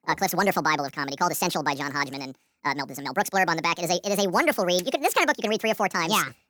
uh, Cliff's wonderful Bible of comedy called Essential by John Hodgman and uh, Mel there's a Mel Brooks blurb on the back. It is a it is a wonderful read. You could this kind of book you can read three or four times, yeah.